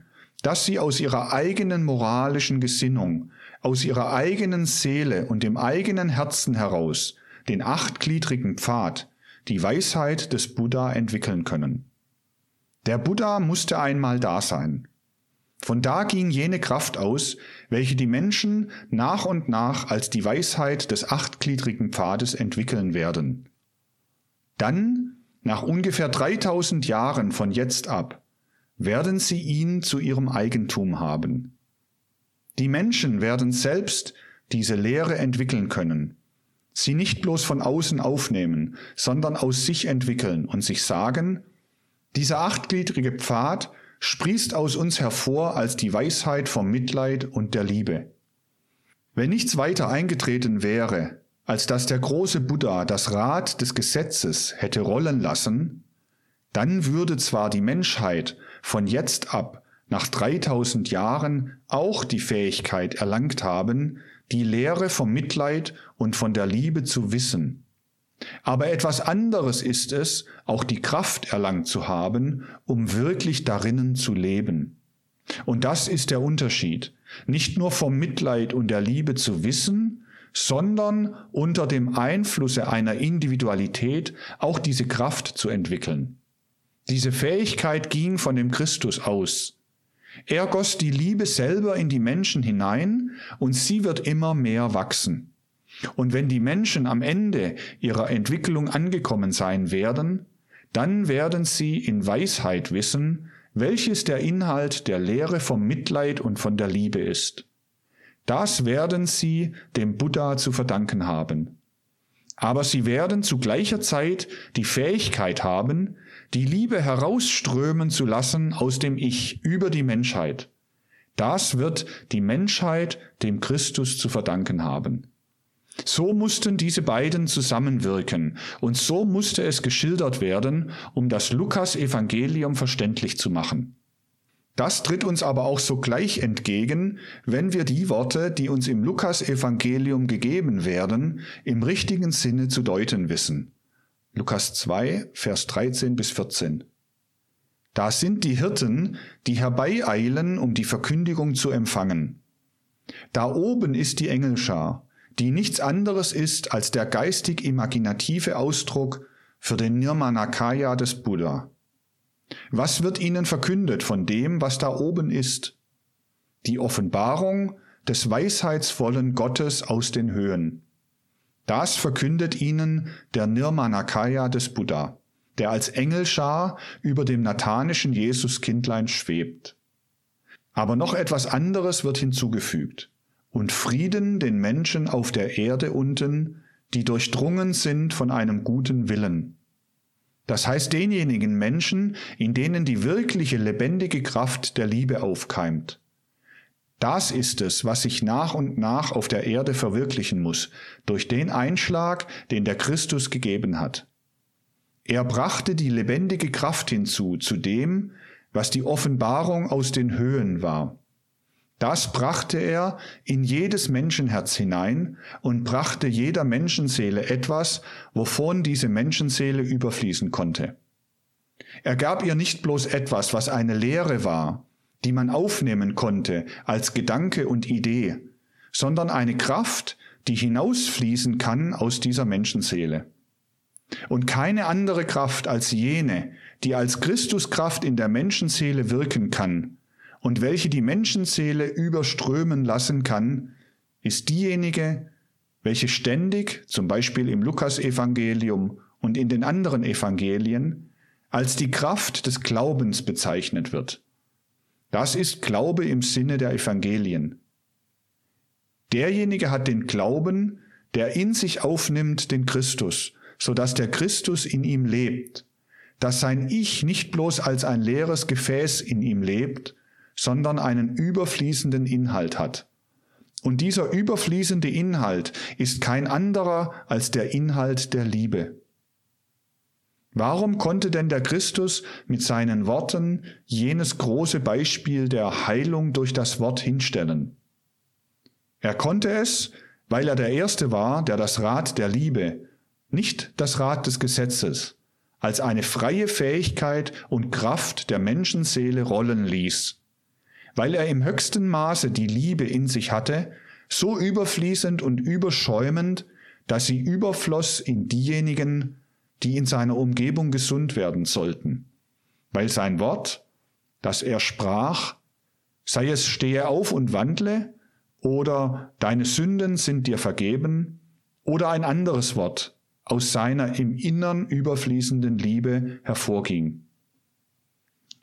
dass sie aus ihrer eigenen moralischen Gesinnung, aus ihrer eigenen Seele und dem eigenen Herzen heraus den achtgliedrigen Pfad, die Weisheit des Buddha entwickeln können. Der Buddha musste einmal da sein. Von da ging jene Kraft aus, welche die Menschen nach und nach als die Weisheit des achtgliedrigen Pfades entwickeln werden. Dann nach ungefähr 3000 Jahren von jetzt ab werden sie ihn zu ihrem Eigentum haben. Die Menschen werden selbst diese Lehre entwickeln können, sie nicht bloß von außen aufnehmen, sondern aus sich entwickeln und sich sagen, dieser achtgliedrige Pfad sprießt aus uns hervor als die Weisheit vom Mitleid und der Liebe. Wenn nichts weiter eingetreten wäre, als dass der große Buddha das Rad des Gesetzes hätte rollen lassen, dann würde zwar die Menschheit von jetzt ab nach 3000 Jahren auch die Fähigkeit erlangt haben, die Lehre vom Mitleid und von der Liebe zu wissen. Aber etwas anderes ist es, auch die Kraft erlangt zu haben, um wirklich darinnen zu leben. Und das ist der Unterschied, nicht nur vom Mitleid und der Liebe zu wissen, sondern unter dem Einflusse einer Individualität auch diese Kraft zu entwickeln. Diese Fähigkeit ging von dem Christus aus. Er goss die Liebe selber in die Menschen hinein und sie wird immer mehr wachsen. Und wenn die Menschen am Ende ihrer Entwicklung angekommen sein werden, dann werden sie in Weisheit wissen, welches der Inhalt der Lehre vom Mitleid und von der Liebe ist. Das werden sie dem Buddha zu verdanken haben. Aber sie werden zu gleicher Zeit die Fähigkeit haben, die Liebe herausströmen zu lassen aus dem Ich über die Menschheit. Das wird die Menschheit dem Christus zu verdanken haben. So mussten diese beiden zusammenwirken und so musste es geschildert werden, um das Lukas-Evangelium verständlich zu machen. Das tritt uns aber auch sogleich entgegen, wenn wir die Worte, die uns im Lukas Evangelium gegeben werden, im richtigen Sinne zu deuten wissen. Lukas 2, Vers 13 bis 14 Da sind die Hirten, die herbeieilen, um die Verkündigung zu empfangen. Da oben ist die Engelschar, die nichts anderes ist als der geistig imaginative Ausdruck für den Nirmanakaya des Buddha. Was wird ihnen verkündet von dem, was da oben ist? Die Offenbarung des weisheitsvollen Gottes aus den Höhen. Das verkündet ihnen der Nirmanakaya des Buddha, der als Engelschar über dem natanischen Jesuskindlein schwebt. Aber noch etwas anderes wird hinzugefügt. Und Frieden den Menschen auf der Erde unten, die durchdrungen sind von einem guten Willen. Das heißt, denjenigen Menschen, in denen die wirkliche lebendige Kraft der Liebe aufkeimt. Das ist es, was sich nach und nach auf der Erde verwirklichen muss, durch den Einschlag, den der Christus gegeben hat. Er brachte die lebendige Kraft hinzu, zu dem, was die Offenbarung aus den Höhen war. Das brachte er in jedes Menschenherz hinein und brachte jeder Menschenseele etwas, wovon diese Menschenseele überfließen konnte. Er gab ihr nicht bloß etwas, was eine Lehre war, die man aufnehmen konnte als Gedanke und Idee, sondern eine Kraft, die hinausfließen kann aus dieser Menschenseele. Und keine andere Kraft als jene, die als Christuskraft in der Menschenseele wirken kann und welche die Menschenseele überströmen lassen kann, ist diejenige, welche ständig, zum Beispiel im Lukas-Evangelium und in den anderen Evangelien, als die Kraft des Glaubens bezeichnet wird. Das ist Glaube im Sinne der Evangelien. Derjenige hat den Glauben, der in sich aufnimmt, den Christus, so dass der Christus in ihm lebt, dass sein Ich nicht bloß als ein leeres Gefäß in ihm lebt, sondern einen überfließenden Inhalt hat. Und dieser überfließende Inhalt ist kein anderer als der Inhalt der Liebe. Warum konnte denn der Christus mit seinen Worten jenes große Beispiel der Heilung durch das Wort hinstellen? Er konnte es, weil er der Erste war, der das Rad der Liebe, nicht das Rad des Gesetzes, als eine freie Fähigkeit und Kraft der Menschenseele rollen ließ. Weil er im höchsten Maße die Liebe in sich hatte, so überfließend und überschäumend, dass sie überfloß in diejenigen, die in seiner Umgebung gesund werden sollten, weil sein Wort, das er sprach, sei es stehe auf und wandle oder deine Sünden sind dir vergeben oder ein anderes Wort aus seiner im Innern überfließenden Liebe hervorging.